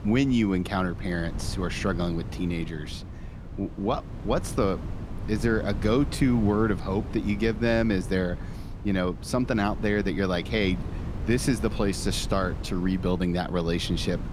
when you encounter parents who are struggling with teenagers, what what's the is there a go to word of hope that you give them? Is there you know something out there that you're like, hey. This is the place to start to rebuilding that relationship